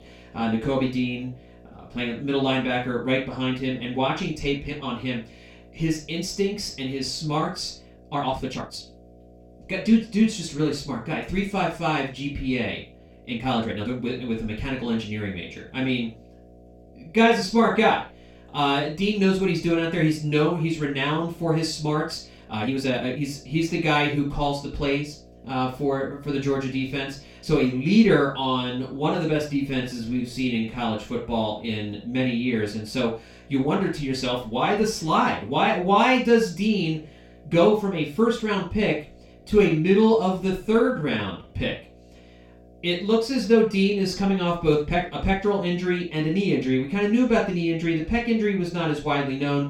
uh, Nicobe Dean. Uh, playing a middle linebacker right behind him, and watching tape him on him, his instincts and his smarts are off the charts. Dude's dude's just really smart guy. Three five five GPA in college right now, doing with, with a mechanical engineering major. I mean, guy's a smart guy. Uh, Dean knows what he's doing out there. He's no he's renowned for his smarts. Uh, he was a, a he's, he's the guy who calls the plays. Uh, for, for the Georgia defense. So, a leader on one of the best defenses we've seen in college football in many years. And so, you wonder to yourself why the slide? Why, why does Dean go from a first round pick to a middle of the third round pick? It looks as though Dean is coming off both pec- a pectoral injury and a knee injury. We kind of knew about the knee injury. The pec injury was not as widely known.